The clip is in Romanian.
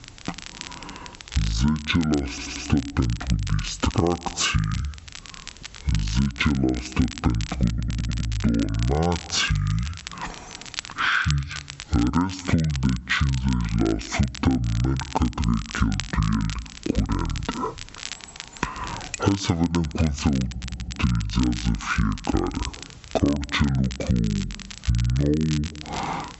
10% pentru distracții, 10% pentru donații și restul de 50% merg către cheltuieli curente. Hai să vedem cum se utilizează fiecare ca orice lucru nou,